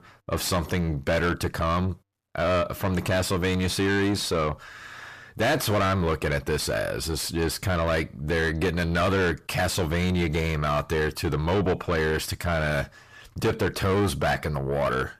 of something better to come uh, from the Castlevania series. So. That's what I'm looking at this as It's just kind of like they're getting another Castlevania game out there to the mobile players to kind of dip their toes back in the water